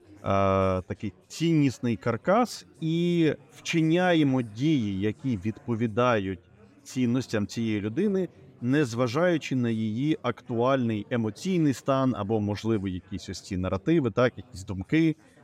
а, такий ціннісний каркас, і вчиняємо дії, які відповідають цінностям цієї людини, не зважаючи на її актуальний емоційний стан або, можливо, якісь ось ці наративи, так якісь думки.